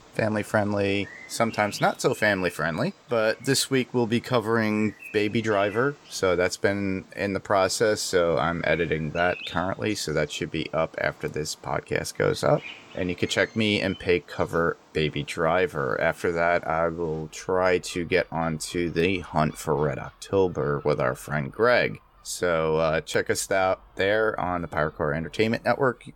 family friendly, sometimes not so family friendly. But this week we'll be covering Baby Driver. So, that's been in the process. So, I'm editing that currently. So, that should be up after this podcast goes up. And you can check me and pay cover Baby Driver. After that, I will try to get onto the Hunt for Red October with our friend Greg. So, uh, check us out there on the Pyrocore Entertainment Network. You